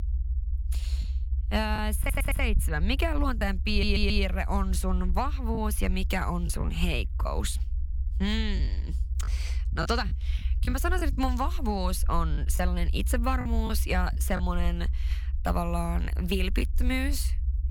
Öö, seitsemän. Mikä luonteen piirre on sun vahvuus ja mikä on sun heikkous? Hmm. No tota, kyllä mä sanoisin, että mun vahvuus on sellainen itsevarmuus ja semmoinen tavallaan vilpittömyys